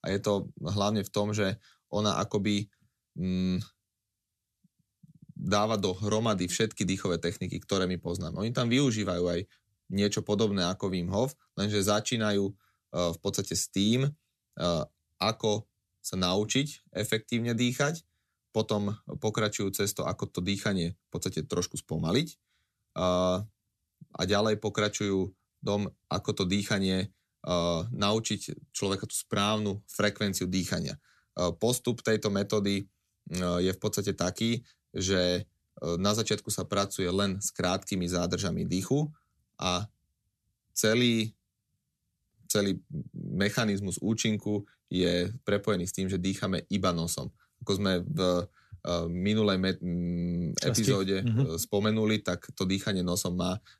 A je to hlavne v tom, že ona akoby um, dáva dohromady všetky dýchové techniky, ktoré my poznáme. Oni tam využívajú aj niečo podobné ako Vim hof, lenže začínajú v podstate s tým, ako sa naučiť efektívne dýchať, potom pokračujú cesto, ako to dýchanie v podstate trošku spomaliť a ďalej pokračujú dom, ako to dýchanie naučiť človeka tú správnu frekvenciu dýchania. Postup tejto metódy je v podstate taký, že na začiatku sa pracuje len s krátkými zádržami dýchu, a celý, celý mechanizmus účinku je prepojený s tým, že dýchame iba nosom. Ako sme v uh, minulej met, mm, epizóde mm-hmm. spomenuli, tak to dýchanie nosom má